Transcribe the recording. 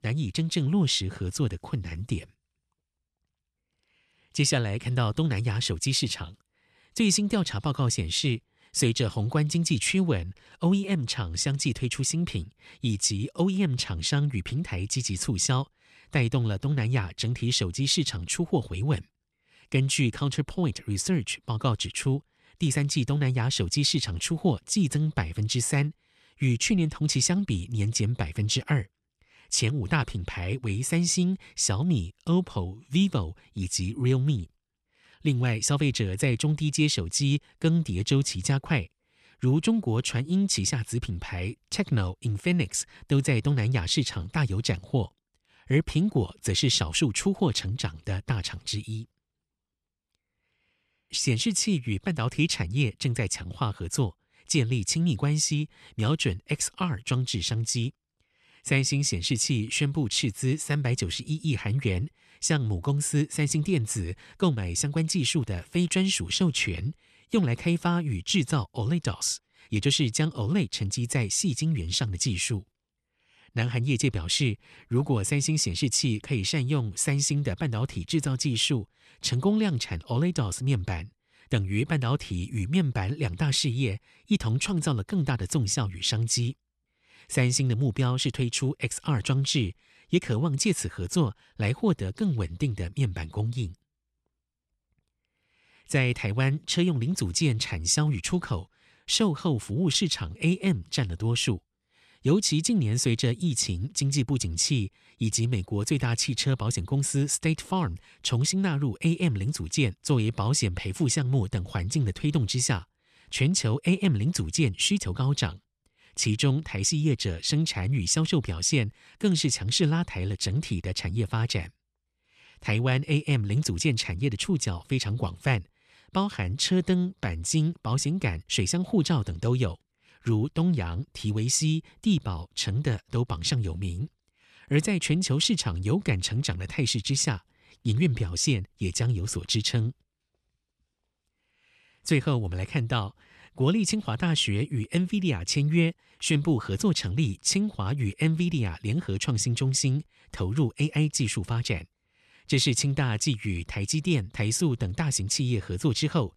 难以真正落实合作的困难点。接下来看到东南亚手机市场，最新调查报告显示。随着宏观经济趋稳，OEM 厂相继推出新品，以及 OEM 厂商与平台积极促销，带动了东南亚整体手机市场出货回稳。根据 Counterpoint Research 报告指出，第三季东南亚手机市场出货季增百分之三，与去年同期相比年减百分之二。前五大品牌为三星、小米、OPPO、Vivo 以及 Realme。另外，消费者在中低阶手机更迭周期加快，如中国传音旗下子品牌 Techno Infinix 都在东南亚市场大有斩获，而苹果则是少数出货成长的大厂之一。显示器与半导体产业正在强化合作，建立亲密关系，瞄准 x 2装置商机。三星显示器宣布斥资三百九十一亿韩元，向母公司三星电子购买相关技术的非专属授权，用来开发与制造 OLEDOS，也就是将 OLED 沉积在细晶圆上的技术。南韩业界表示，如果三星显示器可以善用三星的半导体制造技术，成功量产 OLEDOS 面板，等于半导体与面板两大事业一同创造了更大的纵效与商机。三星的目标是推出 x 2装置，也渴望借此合作来获得更稳定的面板供应。在台湾车用零组件产销与出口售后服务市场，AM 占了多数。尤其近年随着疫情、经济不景气，以及美国最大汽车保险公司 State Farm 重新纳入 AM 零组件作为保险赔付项目等环境的推动之下，全球 AM 零组件需求高涨。其中，台系业者生产与销售表现更是强势拉抬了整体的产业发展。台湾 A.M 零组件产业的触角非常广泛，包含车灯、钣金、保险杆、水箱护照等都有。如东洋、提维西、地宝、城的都榜上有名。而在全球市场有感成长的态势之下，营运表现也将有所支撑。最后，我们来看到国立清华大学与 NVIDIA 签约，宣布合作成立清华与 NVIDIA 联合创新中心，投入 AI 技术发展。这是清大继与台积电、台塑等大型企业合作之后